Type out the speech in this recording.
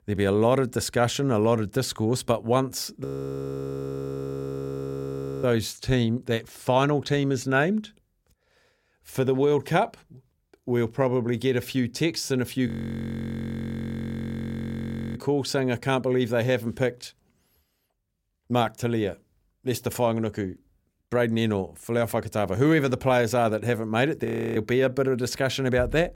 There'll be a lot of discussion, a lot of discourse, but once those team that final team is named for the World Cup, we'll probably get a few texts and a few calls saying, I can't believe they haven't picked Mark Talia, Lester Whanginuku, Braden Enor, File whoever the players are that haven't made it, there'll be a bit of discussion about that.